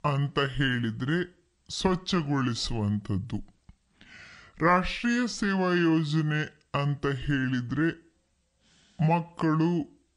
ಅಂತ ಹೇಳಿದರೆ ಸ್ವಚ್ಛಗೊಳಿಸುವಂಥದ್ದು ರಾಷ್ಟ್ರೀಯ ಸೇವಾ ಯೋಜನೆ ಅಂತ ಹೇಳಿದರೆ ಮಕ್ಕಳು